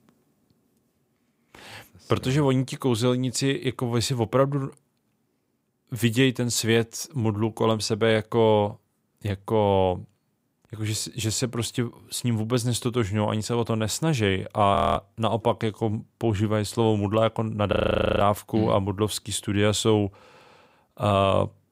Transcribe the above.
Mm. Protože oni ti kouzelníci, jako si opravdu, vidějí ten svět modlu kolem sebe jako, jako, jako že, že, se prostě s ním vůbec nestotožňují, ani se o to nesnaží a naopak jako používají slovo modla jako nadávku mm. a modlovský studia jsou uh,